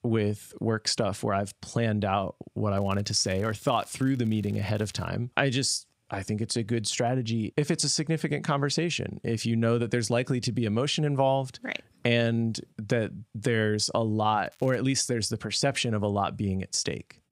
with work stuff where I've planned out what I wanted to say or thought through the meeting ahead of time. I just I think it's a good strategy if it's a significant conversation, if you know that there's likely to be emotion involved right. and that there's a lot or at least there's the perception of a lot being at stake.